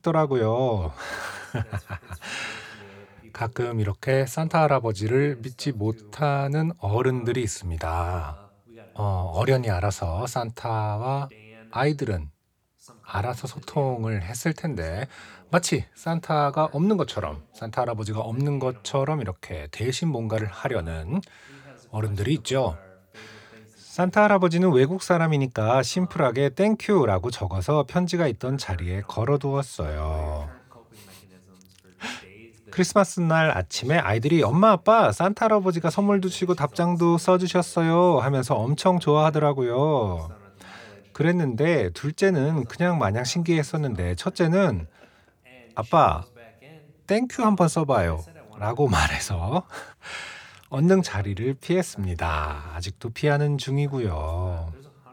가끔 이렇게 산타 할아버지를 믿지 못하는 어른들이 있습니다. 어, 어련히 알아서 산타와 아이들은 알아서 소통을 했을 텐데 마치 산타가 없는 것처럼 산타 할아버지가 없는 것처럼 이렇게 대신 뭔가를 하려는 어른들이 있죠. 산타 할아버지는 외국 사람이니까 심플하게 '땡큐'라고 적어서 편지가 있던 자리에 걸어두었어요. 크리스마스 날 아침에 아이들이 엄마 아빠 산타 할아버지가 선물도 주고 답장도 써주셨어요 하면서 엄청 좋아하더라고요. 그랬는데 둘째는 그냥 마냥 신기했었는데 첫째는 아빠 '땡큐 한번 써봐요'라고 말해서. 언능 자리를 피했습니다. 아직도 피하는 중이고요.